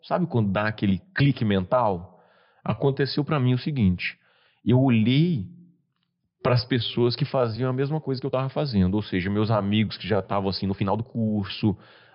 sabe, quando dá aquele clique mental, aconteceu para mim o seguinte: eu olhei para as pessoas que faziam a mesma coisa que eu estava fazendo, ou seja, meus amigos que já estavam assim no final do curso,